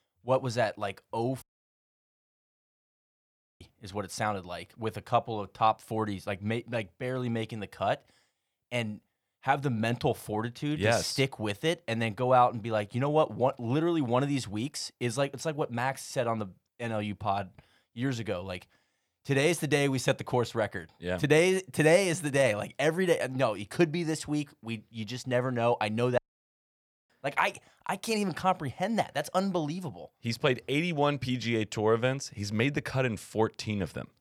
what was that like? Oh, is what it sounded like with a couple of top forties, like ma- like barely making the cut, and have the mental fortitude yes. to stick with it, and then go out and be like, you know what? What literally one of these weeks is like, it's like what Max said on the NLU pod years ago. Like, today is the day we set the course record. Yeah, today today is the day. Like every day, no, it could be this week. We you just never know. I know that Like I, I can't even comprehend that. That's unbelievable. He's played eighty-one PGA Tour events. He's made the cut in fourteen of them.